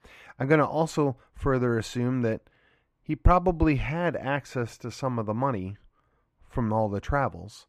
I'm going to also further assume that he probably had access to some of the money from all the travels,